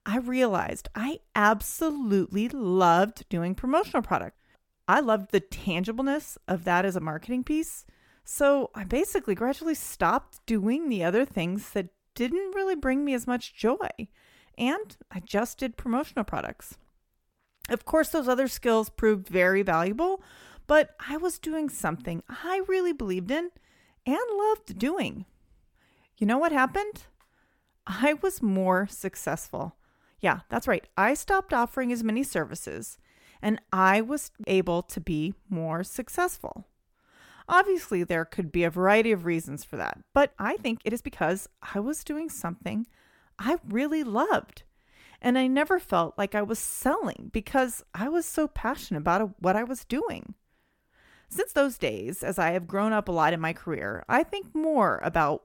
i realized i absolutely loved doing promotional product i loved the tangibleness of that as a marketing piece so i basically gradually stopped doing the other things that didn't really bring me as much joy and i just did promotional products of course those other skills proved very valuable but i was doing something i really believed in and loved doing you know what happened I was more successful. Yeah, that's right. I stopped offering as many services and I was able to be more successful. Obviously, there could be a variety of reasons for that, but I think it is because I was doing something I really loved. And I never felt like I was selling because I was so passionate about what I was doing. Since those days, as I have grown up a lot in my career, I think more about